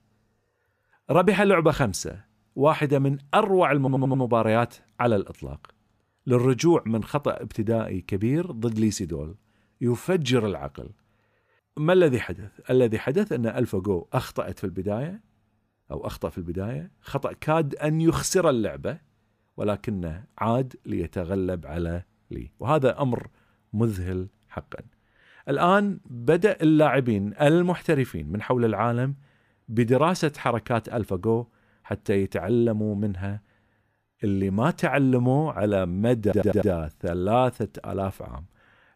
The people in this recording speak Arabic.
ربح اللعبة خمسة واحدة من أروع المباريات على الإطلاق للرجوع من خطأ ابتدائي كبير ضد ليسي دول يفجر العقل ما الذي حدث؟ الذي حدث أن ألفا جو أخطأت في البداية أو أخطأ في البداية خطأ كاد أن يخسر اللعبة ولكنه عاد ليتغلب لي على لي وهذا أمر مذهل حقا الآن بدأ اللاعبين المحترفين من حول العالم بدراسة حركات ألفا جو حتى يتعلموا منها اللي ما تعلموا على مدى ثلاثة ألاف عام